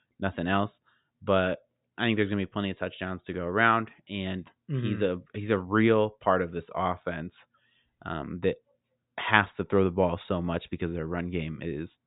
nothing else. But I think there's gonna be plenty of touchdowns to go around and mm-hmm. he's a, he's a real part of this offense um, that has to throw the ball so much because their run game is